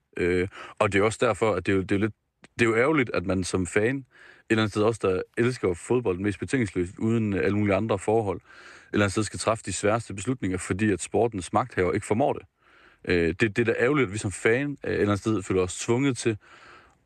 Og det er også derfor, at det er jo det er lidt... Det er jo ærgerligt, at man som fan et eller en sted også, der elsker fodbold mest betingelsesløst uden alle nogle andre forhold, et eller andet sted skal træffe de sværeste beslutninger, fordi at sportens magthaver ikke formår det. det, det er da ærgerligt, at vi som fan et eller andet sted føler os tvunget til